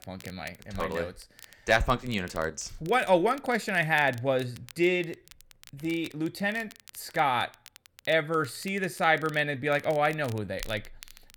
Punk in my in totally. my notes. Daft Punk and Unitards. What oh one question I had was Did the Lieutenant Scott ever see the Cybermen and be like, oh I know who they like